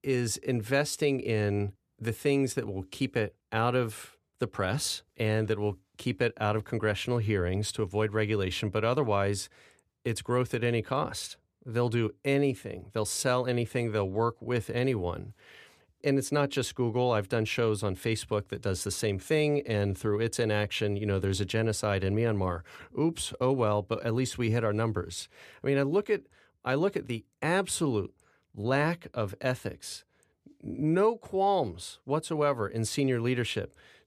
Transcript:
is investing in the things that will keep it out of the press and that will keep it out of congressional hearings to avoid regulation but otherwise it's growth at any cost they'll do anything they'll sell anything they'll work with anyone and it's not just google i've done shows on facebook that does the same thing and through its inaction you know there's a genocide in myanmar oops oh well but at least we hit our numbers i mean i look at i look at the absolute Lack of ethics, no qualms whatsoever in senior leadership